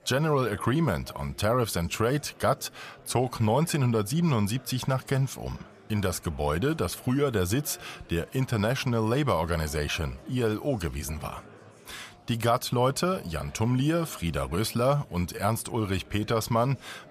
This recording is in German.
General Agreement on Tariffs and Trade GATT zog 1977 nach Genf um in das Gebäude, das früher der Sitz der International Labour Organization, ILO gewesen war. Die GATT-Leute, Jan Tumlier, Frieda Rösler und Ernst Ulrich Petersmann,